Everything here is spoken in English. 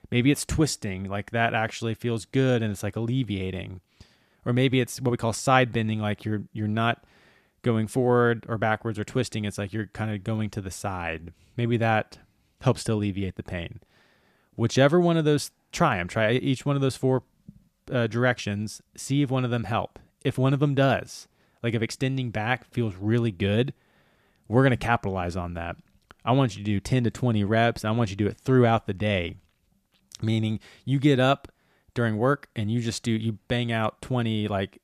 Maybe it's twisting like that actually feels good and it's like alleviating. Or maybe it's what we call side bending like you're you're not going forward or backwards or twisting it's like you're kind of going to the side. Maybe that Helps to alleviate the pain. Whichever one of those, try them. Try each one of those four uh, directions. See if one of them help. If one of them does, like if extending back feels really good, we're gonna capitalize on that. I want you to do ten to twenty reps. And I want you to do it throughout the day. Meaning, you get up during work and you just do. You bang out twenty like